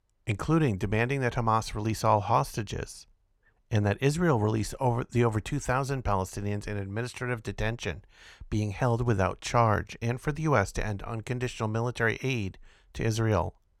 including demanding that Hamas release all hostages. And that Israel release over the over 2,000 Palestinians in administrative detention, being held without charge, and for the U.S. to end unconditional military aid to Israel.